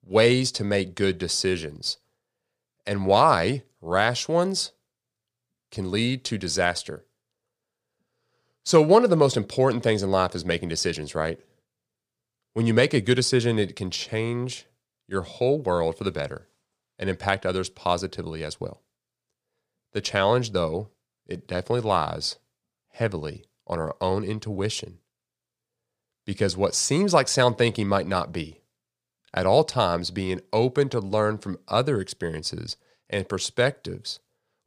ways to make good decisions and why rash ones can lead to disaster. So, one of the most important things in life is making decisions, right? When you make a good decision, it can change your whole world for the better and impact others positively as well the challenge, though, it definitely lies heavily on our own intuition. because what seems like sound thinking might not be. at all times, being open to learn from other experiences and perspectives